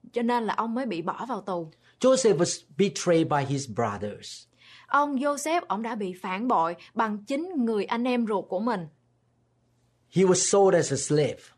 cho nên là ông mới bị bỏ vào tù. Joseph was betrayed by his brothers. Ông Joseph, ông đã bị phản bội bằng chính người anh em ruột của mình. He was sold as a slave.